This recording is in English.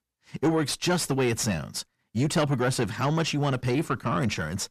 It works just the way it sounds. You tell Progressive how much you want to pay for car insurance,